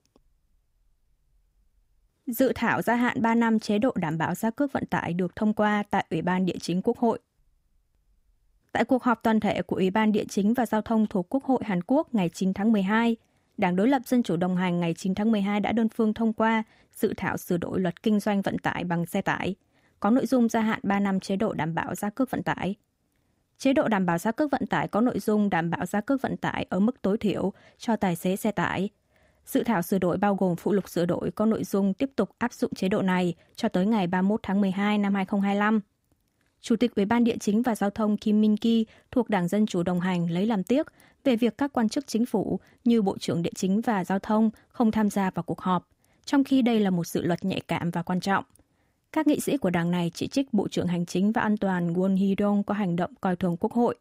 Dự thảo gia hạn 3 năm chế độ đảm bảo giá cước vận tải được thông qua tại Ủy ban Địa chính Quốc hội. Tại cuộc họp toàn thể của Ủy ban Địa chính và Giao thông thuộc Quốc hội Hàn Quốc ngày 9 tháng 12, Đảng đối lập dân chủ đồng hành ngày 9 tháng 12 đã đơn phương thông qua dự thảo sửa đổi luật kinh doanh vận tải bằng xe tải, có nội dung gia hạn 3 năm chế độ đảm bảo giá cước vận tải. Chế độ đảm bảo giá cước vận tải có nội dung đảm bảo giá cước vận tải ở mức tối thiểu cho tài xế xe tải. Dự thảo sửa đổi bao gồm phụ lục sửa đổi có nội dung tiếp tục áp dụng chế độ này cho tới ngày 31 tháng 12 năm 2025. Chủ tịch Ủy ban Địa chính và Giao thông Kim Min Ki thuộc Đảng Dân chủ đồng hành lấy làm tiếc về việc các quan chức chính phủ như Bộ trưởng Địa chính và Giao thông không tham gia vào cuộc họp, trong khi đây là một sự luật nhạy cảm và quan trọng. Các nghị sĩ của đảng này chỉ trích Bộ trưởng Hành chính và An toàn Won Hee Dong có hành động coi thường quốc hội.